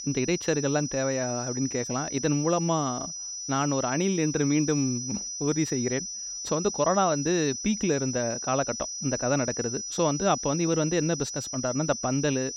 இந்த இடைச்சர்கள்லாம் தேவையா அப்படின்னு கேட்கலாம் இதன் மூலமாக நான் ஒரு அணில் என்று மீண்டும் உறுதி செய்கிறேன் ஸோ வந்து கொரோனா வந்து பீக்கில் இருந்த காலகட்டம் இந்த கதை நடக்கிறது ஸோ வந்து அப்போ வந்து இவர் வந்து என்ன பிஸ்னஸ் பண்ணுறாருன்னா அந்த